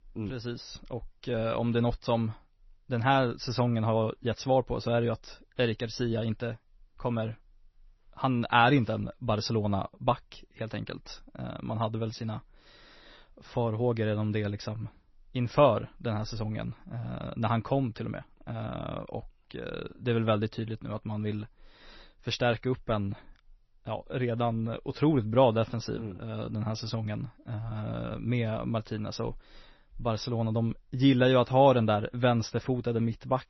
mm. Precis, och eh, om det är något som den här säsongen har gett svar på så är det ju att Erik Garcia inte kommer han är inte en Barcelona-back helt enkelt, man hade väl sina förhågor genom det liksom inför den här säsongen när han kom till och med och det är väl väldigt tydligt nu att man vill förstärka upp en, ja, redan otroligt bra defensiv mm. den här säsongen med Martinez. Barcelona, de gillar ju att ha den där vänsterfotade